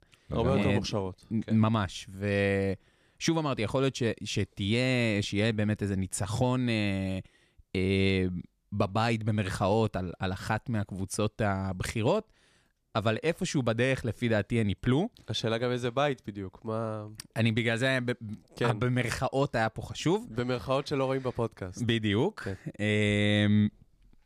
הרבה יותר מוכשרות. ממש. שוב אמרתי, יכול להיות ש, שתהיה, שיהיה באמת איזה ניצחון אה, אה, בבית במרכאות על, על אחת מהקבוצות הבכירות, אבל איפשהו בדרך, לפי דעתי, הן יפלו. השאלה גם איזה בית בדיוק, מה... אני בגלל זה, כן. במרכאות, היה פה חשוב. במרכאות שלא רואים בפודקאסט. בדיוק. כן. אה,